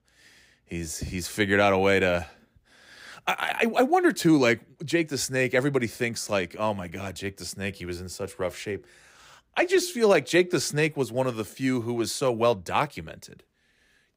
He's he's figured out a way to. I I, I wonder too. Like Jake the Snake, everybody thinks like, oh my god, Jake the Snake. He was in such rough shape. I just feel like Jake the Snake was one of the few who was so well documented.